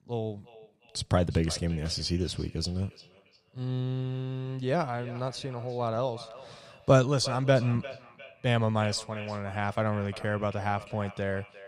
little It's probably the biggest game in the SEC this week, isn't it? Mm, yeah, I'm not seeing a whole lot else. But listen, I'm betting Bama minus twenty one and a half. I don't really care about the half point there.